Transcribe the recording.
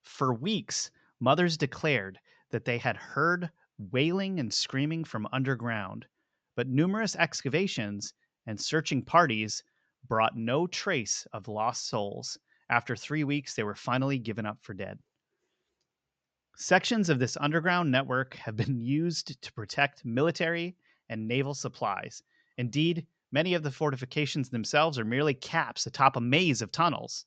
For weeks, mothers declared that they had heard. Wailing and screaming from underground, but numerous excavations and searching parties brought no trace of lost souls. After three weeks, they were finally given up for dead. Sections of this underground network have been used to protect military and naval supplies. Indeed, many of the fortifications themselves are merely caps atop a maze of tunnels.